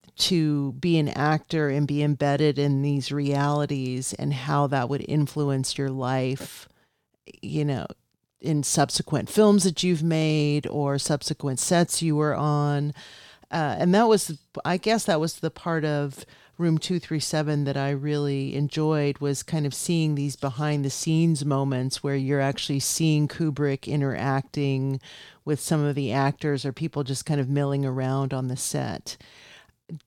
to be an actor and be embedded in these realities and how that would influence your life you know in subsequent films that you've made or subsequent sets you were on uh, and that was i guess that was the part of room 237 that i really enjoyed was kind of seeing these behind the scenes moments where you're actually seeing kubrick interacting with some of the actors or people just kind of milling around on the set